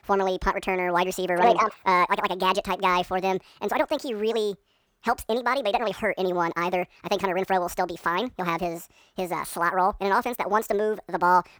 formerly punt returner, wide receiver, a running uh, like like a gadget type guy for them. And so I don't think he really helps anybody, but he doesn't really hurt anyone either. I think Hunter Renfro will still be fine. He'll have his his uh, slot role in an offense that wants to move the ball.